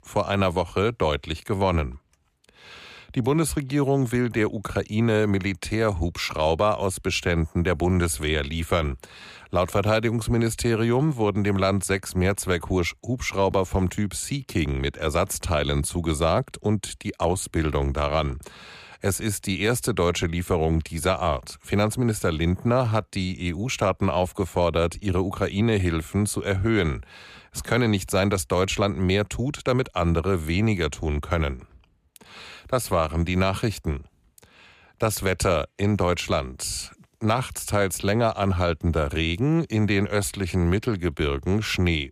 vor einer Woche deutlich gewonnen die bundesregierung will der ukraine militärhubschrauber aus beständen der bundeswehr liefern laut verteidigungsministerium wurden dem land sechs mehrzweckhubschrauber vom typ sea King mit ersatzteilen zugesagt und die ausbildung daran es ist die erste deutsche lieferung dieser art finanzminister lindner hat die eu staaten aufgefordert ihre ukraine hilfen zu erhöhen es könne nicht sein dass deutschland mehr tut damit andere weniger tun können das waren die Nachrichten. Das Wetter in Deutschland. Nachts teils länger anhaltender Regen. In den östlichen Mittelgebirgen Schnee